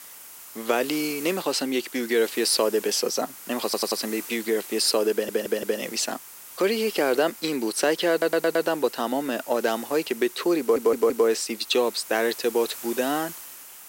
ولی نمیخواستم یک بیوگرافی ساده بسازم نمیخواستم یک بیوگرافی ساده بنویسم کاری که کردم این بود سعی کردم با تمام آدمهایی که به طوری با استیو جابز در ارتباط بودند